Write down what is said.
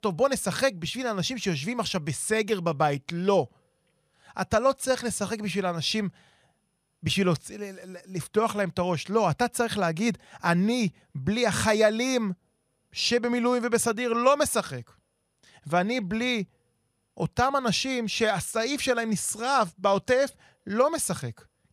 טוב, בוא נשחק בשביל האנשים שיושבים עכשיו בסגר בבית. לא. אתה לא צריך לשחק בשביל האנשים, בשביל לפתוח להם את הראש. לא, אתה צריך להגיד, אני, בלי החיילים שבמילואים ובסדיר, לא משחק. ואני בלי... אותם אנשים שהסעיף שלהם נשרף בעוטף לא משחק.